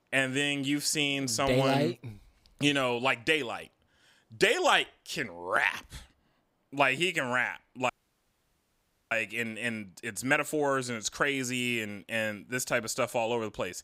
and then you've seen someone daylight. you know like daylight daylight can rap like he can rap like and, and it's metaphors and it's crazy and and this type of stuff all over the place